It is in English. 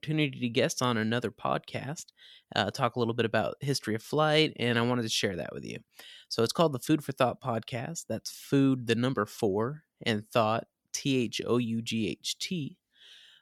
to guest on another podcast, uh, talk a little bit about history of flight, and I wanted to share that with you. So it's called the Food for Thought podcast. That's food, the number four, and thought, t h o u g h t.